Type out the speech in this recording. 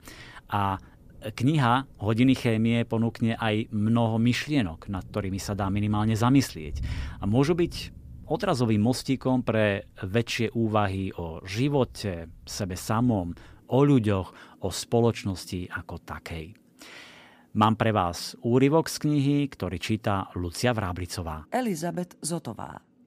A kniha Hodiny chémie ponúkne aj mnoho myšlienok, nad ktorými sa dá minimálne zamyslieť. A môžu byť odrazovým mostíkom pre väčšie úvahy o živote, sebe samom, o ľuďoch, o spoločnosti ako takej. Mám pre vás úryvok z knihy, ktorý číta Lucia Vrábricová. Elizabet Zotová,